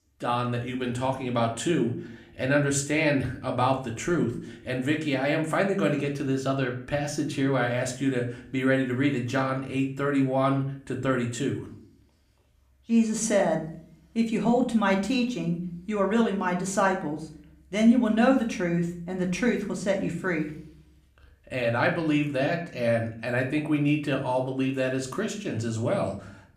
Don, that you've been talking about too, and understand about the truth. And Vicki, I am finally going to get to this other passage here where I asked you to be ready to read it, John 8:31 to 32. Jesus said, "If you hold to my teaching, you are really my disciples. Then you will know the truth, and the truth will set you free." And I believe that, and, and I think we need to all believe that as Christians as well.